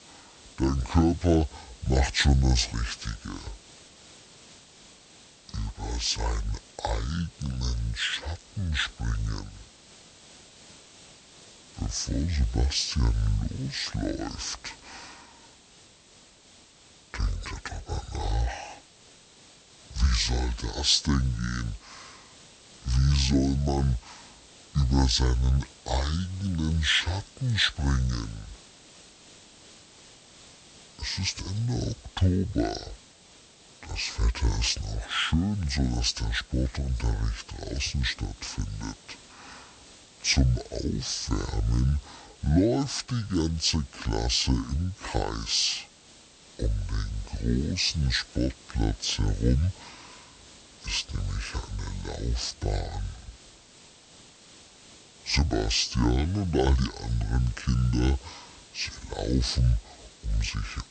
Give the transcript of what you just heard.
Dein Körper macht schon das Richtige über seinen eigenen Schatten springen. Bevor Sebastian losläuft, denkt er drüber nach. Wie soll das denn gehen? Wie soll man über seinen eigenen Schatten springen? Es ist Ende Oktober. Das Wetter ist noch schön, so dass der Sportunterricht draußen stattfindet. Zum Aufwärmen läuft die ganze Klasse im Kreis. Um den großen Sportplatz herum ist nämlich eine Laufbahn. Sebastian und all die anderen Kinder, sie laufen, um sich